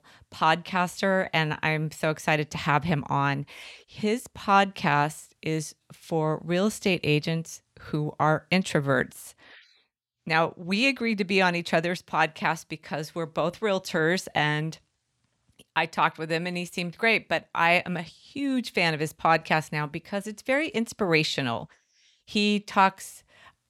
podcaster. And I'm so excited to have him on. His podcast is for real estate agents who are introverts. Now we agreed to be on each other's podcast because we're both realtors and I talked with him and he seemed great. But I am a huge fan of his podcast now because it's very inspirational. He talks,